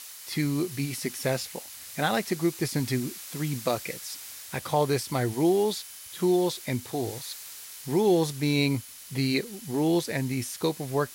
to be successful. And I like to group this into three buckets. I call this my rules, tools, and pools. Rules being the rules and the scope of work,